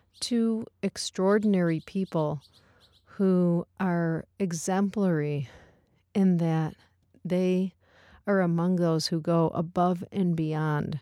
two extraordinary people who are exemplary. In that they are among those who go above and beyond